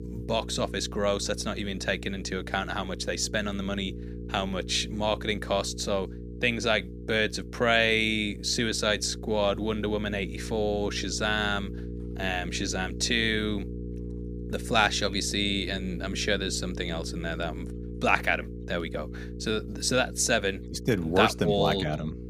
box office gross that's not even taken into account how much they spend on the money how much marketing costs so things like birds of prey suicide squad wonder woman 84 shazam um shazam 2 the flash obviously and i'm sure there's something else in there that I'm... black adam there we go so so that's seven it's did worse that than walled... black adam